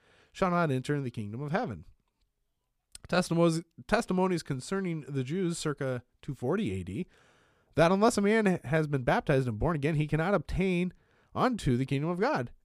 shall not enter in the kingdom of heaven. Testimonies testimonies concerning the Jews circa two hundred forty AD that unless a man has been baptized and born again he cannot obtain unto the kingdom of god